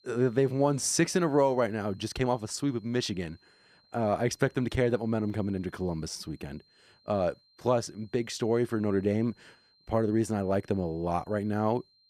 They've won six in a row right now, just came off a sweep of Michigan. Uh, I expect them to carry that momentum coming into Columbus this weekend. Uh, plus, big story for Notre Dame. Part of the reason I like them a lot right now.